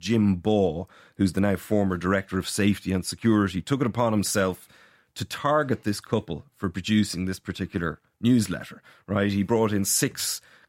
Jim Baugh, who's the now former director of safety and security, took it upon himself to target this couple for producing this particular newsletter, right? He brought in six